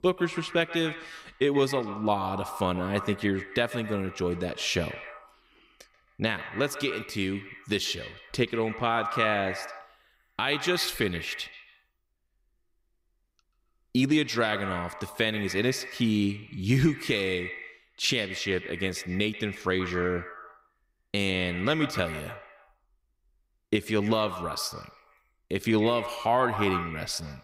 perspective. It was a lot of fun, and I think you're definitely going to enjoy that show. Now, let's get into this show. Take it on podcast. I just finished Ilya Dragunov defending his NSK UK Championship against Nathan Fraser, and let me tell you, if you love wrestling if you love hard-hitting wrestling